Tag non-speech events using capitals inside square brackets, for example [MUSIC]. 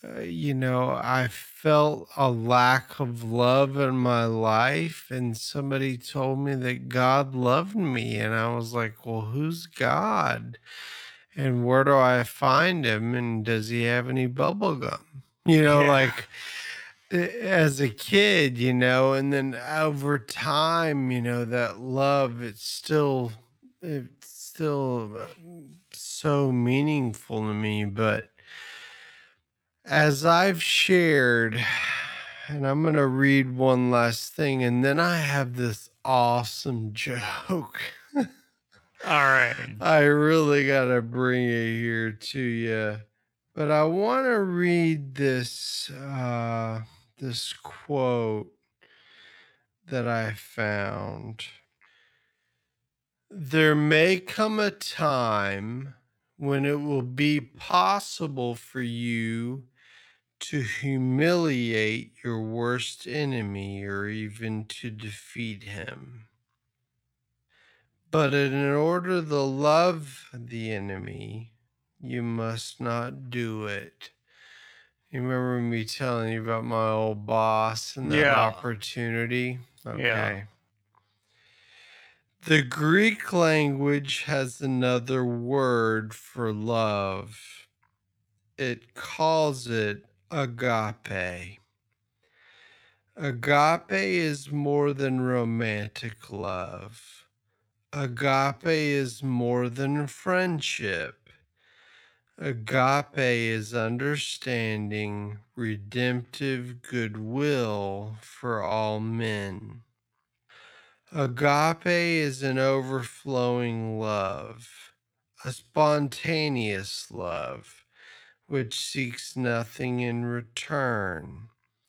You know, I felt a lack of love in my life, and somebody told me that God loved me, and I was like, "Well, who's God, and where do I find him, and does he have any bubble gum?" You know, yeah. like as a kid, you know. And then over time, you know, that love it's still it's still so meaningful to me. But as I've shared, and I'm going to read one last thing, and then I have this awesome joke. [LAUGHS] All right, I really got to bring it here to you. But I want to read this uh, this quote that I found. There may come a time. When it will be possible for you to humiliate your worst enemy or even to defeat him. But in order to love the enemy, you must not do it. You remember me telling you about my old boss and the yeah. opportunity? Okay. Yeah. The Greek language has another word for love, it calls it agape. Agape is more than romantic love, agape is more than friendship. Agape is understanding, redemptive goodwill for all men. Agape is an overflowing love. A spontaneous love, which seeks nothing in return.